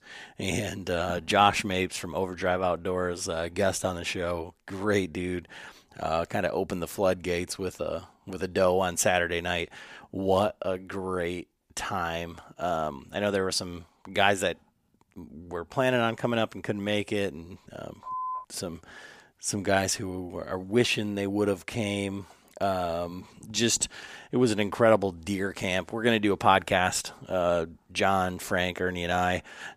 and uh, Josh Mapes from Overdrive Outdoors, uh, guest on the show, great dude, uh, kind of opened the floodgates with a with a doe on Saturday night. What a great time! Um, I know there were some guys that were planning on coming up and couldn't make it, and um, some some guys who are wishing they would have came. Um, just it was an incredible deer camp. We're gonna do a podcast uh John Frank, Ernie, and I